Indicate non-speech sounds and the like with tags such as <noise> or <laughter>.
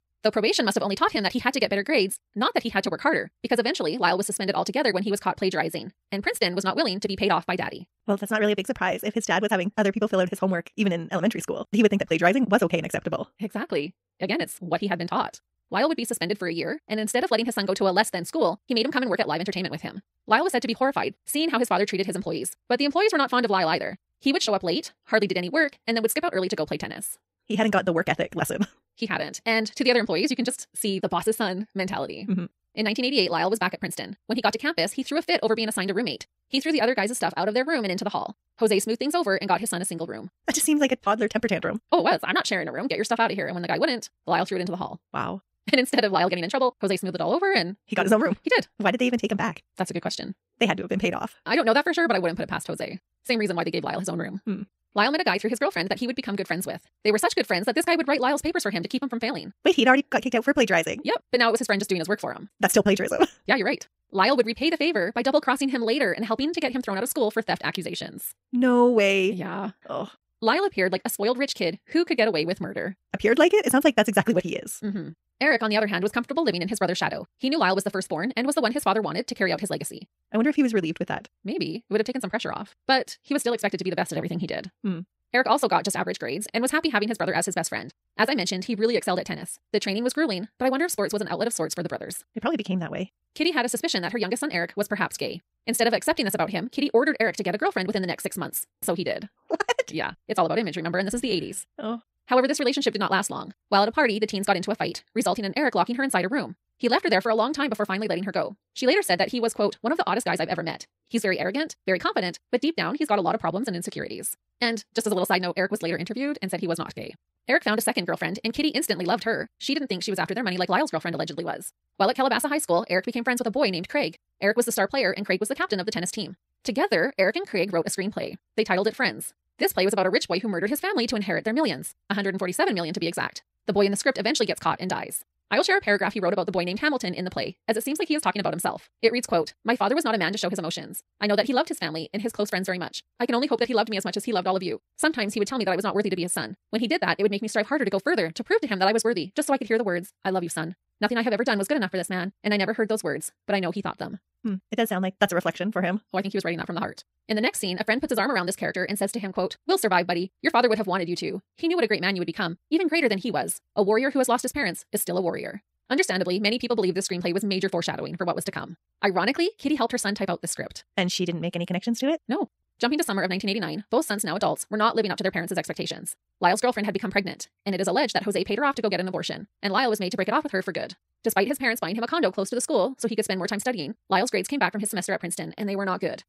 Though probation must have only taught him that he had to get better grades, not that he had to work harder, because eventually Lyle was suspended altogether when he was caught plagiarizing, and Princeton was not willing to be paid off by daddy. Well, that's not really a big surprise. If his dad was having other people fill out his homework, even in elementary school, he would think that plagiarizing was okay and acceptable. Exactly. Again, it's what he had been taught. Lyle would be suspended for a year, and instead of letting his son go to a less than school, he made him come and work at live entertainment with him. Lyle was said to be horrified seeing how his father treated his employees, but the employees were not fond of Lyle either. He would show up late, hardly did any work, and then would skip out early to go play tennis. He hadn't got the work ethic lesson. <laughs> he hadn't and to the other employees you can just see the boss's son mentality. Mm-hmm. in nineteen eighty eight lyle was back at princeton when he got to campus he threw a fit over being assigned a roommate he threw the other guy's stuff out of their room and into the hall jose smoothed things over and got his son a single room. that just seems like a toddler temper tantrum oh it was i'm not sharing a room get your stuff out of here and when the guy wouldn't lyle threw it into the hall wow. And instead of Lyle getting in trouble, Jose smoothed it all over and he got his own room. He did. Why did they even take him back? That's a good question. They had to have been paid off. I don't know that for sure, but I wouldn't put it past Jose. Same reason why they gave Lyle his own room. Hmm. Lyle met a guy through his girlfriend that he would become good friends with. They were such good friends that this guy would write Lyle's papers for him to keep him from failing. Wait, he'd already got kicked out for plagiarizing. Yep, but now it was his friend just doing his work for him. That's still plagiarism. <laughs> yeah, you're right. Lyle would repay the favor by double crossing him later and helping to get him thrown out of school for theft accusations. No way. Yeah. Oh. Lyle appeared like a spoiled rich kid who could get away with murder. Appeared like it? It sounds like that's exactly what he is. Mm-hmm. Eric, on the other hand, was comfortable living in his brother's shadow. He knew Lyle was the firstborn and was the one his father wanted to carry out his legacy. I wonder if he was relieved with that. Maybe. It would have taken some pressure off. But he was still expected to be the best at everything he did. Hmm. Eric also got just average grades and was happy having his brother as his best friend. As I mentioned, he really excelled at tennis. The training was grueling, but I wonder if sports was an outlet of sorts for the brothers. It probably became that way. Kitty had a suspicion that her youngest son Eric was perhaps gay. Instead of accepting this about him, Kitty ordered Eric to get a girlfriend within the next six months. So he did. What? Yeah, it's all about image, remember, and this is the 80s. Oh. However, this relationship did not last long. While at a party, the teens got into a fight, resulting in Eric locking her inside a room. He left her there for a long time before finally letting her go. She later said that he was quote, "one of the oddest guys I've ever met. He's very arrogant, very confident, but deep down he's got a lot of problems and insecurities." And just as a little side note, Eric was later interviewed and said he was not gay. Eric found a second girlfriend and Kitty instantly loved her. She didn't think she was after their money like Lyle's girlfriend allegedly was. While at Calabasa High School, Eric became friends with a boy named Craig. Eric was the star player and Craig was the captain of the tennis team. Together, Eric and Craig wrote a screenplay. They titled it Friends. This play was about a rich boy who murdered his family to inherit their millions, 147 million to be exact. The boy in the script eventually gets caught and dies. I will share a paragraph he wrote about the boy named Hamilton in the play, as it seems like he is talking about himself. It reads quote, My father was not a man to show his emotions. I know that he loved his family and his close friends very much. I can only hope that he loved me as much as he loved all of you. Sometimes he would tell me that I was not worthy to be his son. When he did that, it would make me strive harder to go further to prove to him that I was worthy, just so I could hear the words, I love you, son. Nothing I have ever done was good enough for this man, and I never heard those words, but I know he thought them. Mm, it does sound like that's a reflection for him. Oh, I think he was writing that from the heart. In the next scene, a friend puts his arm around this character and says to him, quote, We'll survive, buddy. Your father would have wanted you to. He knew what a great man you would become, even greater than he was. A warrior who has lost his parents is still a warrior. Understandably, many people believe this screenplay was major foreshadowing for what was to come. Ironically, Kitty helped her son type out the script. And she didn't make any connections to it? No. Jumping to summer of 1989, both sons, now adults, were not living up to their parents' expectations. Lyle's girlfriend had become pregnant, and it is alleged that Jose paid her off to go get an abortion, and Lyle was made to break it off with her for good. Despite his parents buying him a condo close to the school so he could spend more time studying, Lyle's grades came back from his semester at Princeton, and they were not good.